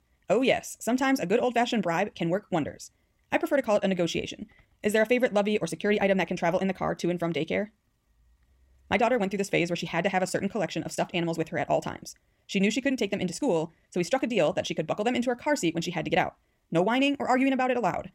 Oh, yes, sometimes a good old fashioned bribe can work wonders. I prefer to call it a negotiation. Is there a favorite lovey or security item that can travel in the car to and from daycare? My daughter went through this phase where she had to have a certain collection of stuffed animals with her at all times. She knew she couldn't take them into school, so we struck a deal that she could buckle them into her car seat when she had to get out. No whining or arguing about it allowed.